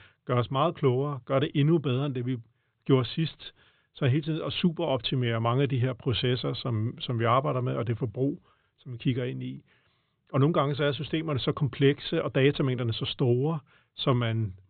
gøre os meget klogere, gøre det endnu bedre end det, vi gjorde sidst. Så hele tiden at superoptimere mange af de her processer, som, som vi arbejder med, og det forbrug, som vi kigger ind i. Og nogle gange så er systemerne så komplekse, og datamængderne så store, så man,